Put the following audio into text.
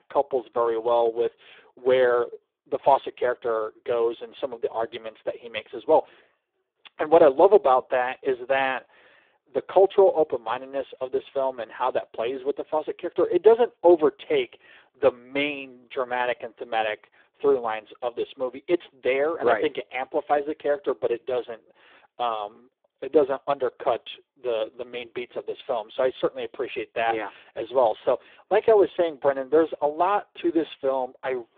couples very well with where the fawcett character goes and some of the arguments that he makes as well and what i love about that is that the cultural open-mindedness of this film and how that plays with the fawcett character it doesn't overtake the main dramatic and thematic through lines of this movie it's there and right. i think it amplifies the character but it doesn't um it doesn't undercut the the main beats of this film so i certainly appreciate that yeah. as well so like i was saying Brennan, there's a lot to this film i